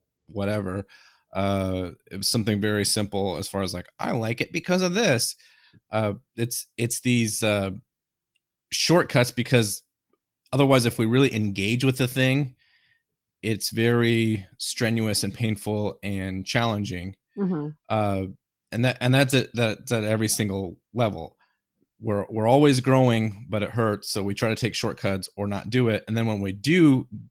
whatever, uh, something very simple as far as like I like it because of this. Uh, it's it's these uh, shortcuts because otherwise if we really engage with the thing it's very strenuous and painful and challenging mm-hmm. uh, and, that, and that's it that's at every single level we're, we're always growing but it hurts so we try to take shortcuts or not do it and then when we do